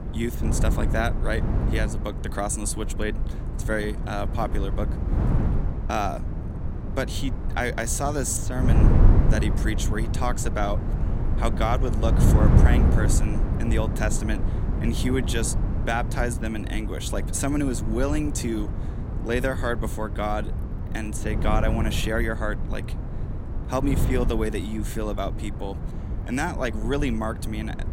youth and stuff like that right he has a book the cross and the switchblade it's a very uh, popular book uh, but he I, I saw this sermon that he preached where he talks about how god would look for a praying person in the old testament and he would just baptize them in anguish like someone who is willing to lay their heart before god and say god i want to share your heart like help me feel the way that you feel about people and that like really marked me and